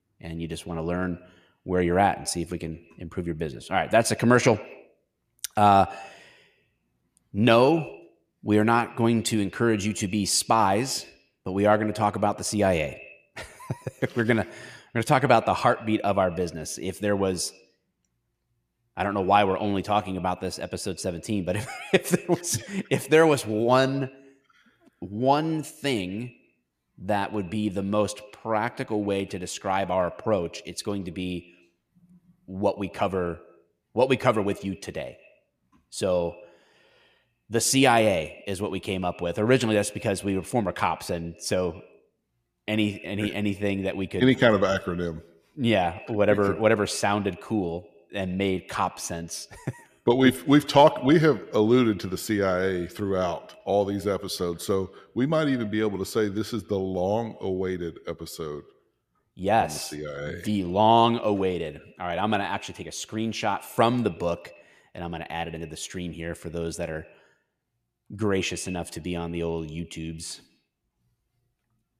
and you just want to learn where you're at and see if we can improve your business. All right. That's a commercial. Uh, no, we are not going to encourage you to be spies, but we are going to talk about the CIA. we're going to, to talk about the heartbeat of our business if there was i don't know why we're only talking about this episode 17 but if, if there was if there was one one thing that would be the most practical way to describe our approach it's going to be what we cover what we cover with you today so the CIA is what we came up with originally that's because we were former cops and so any, any anything that we could any kind of acronym. Yeah. Whatever whatever sounded cool and made cop sense. but we've we've talked we have alluded to the CIA throughout all these episodes. So we might even be able to say this is the long awaited episode. Yes. The, the long awaited. All right. I'm gonna actually take a screenshot from the book and I'm gonna add it into the stream here for those that are gracious enough to be on the old YouTubes